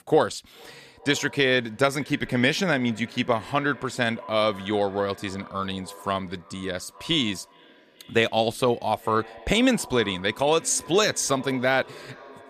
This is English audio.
course. District Kid doesn't keep a commission. That means you keep 100% of your royalties and earnings from the DSPs. They also offer payment splitting. They call it splits, something that